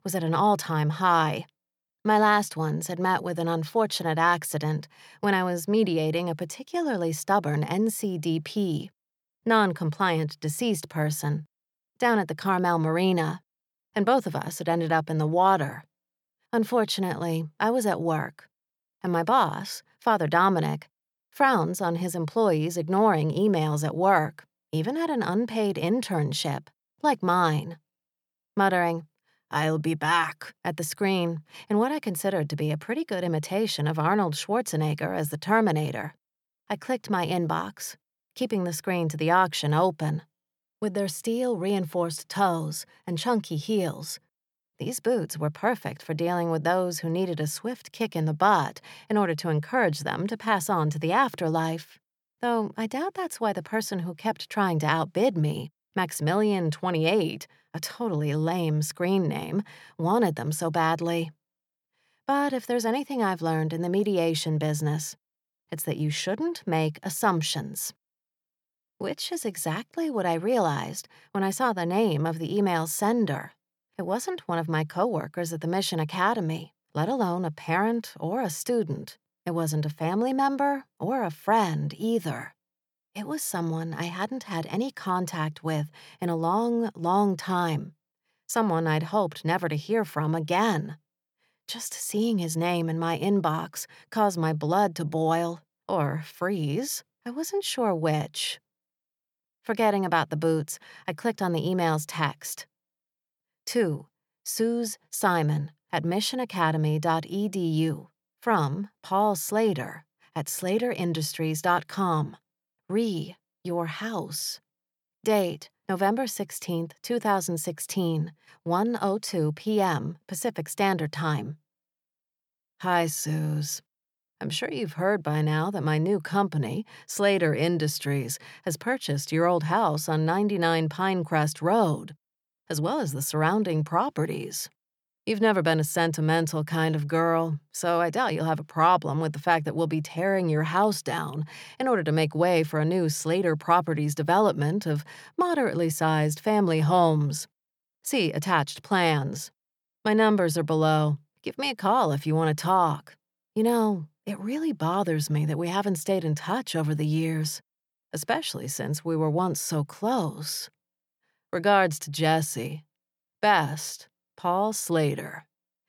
was at an all-time high. My last ones had met with an unfortunate accident when I was mediating a particularly stubborn NCDP. Non compliant deceased person, down at the Carmel Marina, and both of us had ended up in the water. Unfortunately, I was at work, and my boss, Father Dominic, frowns on his employees ignoring emails at work, even at an unpaid internship, like mine. Muttering, I'll be back, at the screen, in what I considered to be a pretty good imitation of Arnold Schwarzenegger as the Terminator, I clicked my inbox. Keeping the screen to the auction open. With their steel reinforced toes and chunky heels, these boots were perfect for dealing with those who needed a swift kick in the butt in order to encourage them to pass on to the afterlife. Though I doubt that's why the person who kept trying to outbid me, Maximilian28, a totally lame screen name, wanted them so badly. But if there's anything I've learned in the mediation business, it's that you shouldn't make assumptions. Which is exactly what I realized when I saw the name of the email sender. It wasn't one of my coworkers at the Mission Academy, let alone a parent or a student. It wasn't a family member or a friend, either. It was someone I hadn't had any contact with in a long, long time, someone I'd hoped never to hear from again. Just seeing his name in my inbox caused my blood to boil, or freeze, I wasn't sure which. Forgetting about the boots, I clicked on the email's text. To Suze Simon at missionacademy.edu From Paul Slater at slaterindustries.com Re, your house. Date, November 16, 2016, 1.02 p.m. Pacific Standard Time. Hi, Suze. I'm sure you've heard by now that my new company, Slater Industries, has purchased your old house on 99 Pinecrest Road, as well as the surrounding properties. You've never been a sentimental kind of girl, so I doubt you'll have a problem with the fact that we'll be tearing your house down in order to make way for a new Slater Properties development of moderately sized family homes. See attached plans. My numbers are below. Give me a call if you want to talk. You know, it really bothers me that we haven't stayed in touch over the years, especially since we were once so close. Regards to Jesse. Best, Paul Slater.